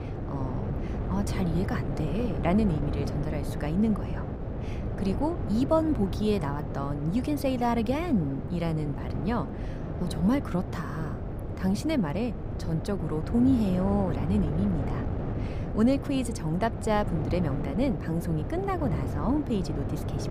어, 어, 잘 이해가 안 돼. 라는 의미를 전달할 수가 있는 거예요. 그리고 2번 보기에 나왔던 "You can say that again"이라는 말은요, 어, 정말 그렇다. 당신의 말에 전적으로 동의해요라는 의미입니다. 오늘 퀴즈 정답자 분들의 명단은 방송이 끝나고 나서 홈페이지 노티스